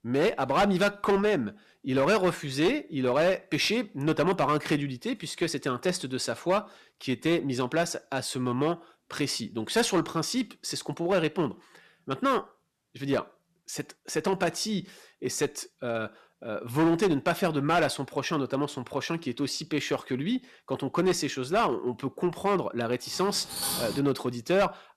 Mais Abraham y va quand même. Il aurait refusé, il aurait péché, notamment par incrédulité, puisque c'était un test de sa foi qui était mis en place à ce moment précis. Donc ça, sur le principe, c'est ce qu'on pourrait répondre. Maintenant, je veux dire, cette, cette empathie et cette euh, euh, volonté de ne pas faire de mal à son prochain, notamment son prochain qui est aussi pécheur que lui, quand on connaît ces choses-là, on, on peut comprendre la réticence euh, de notre auditeur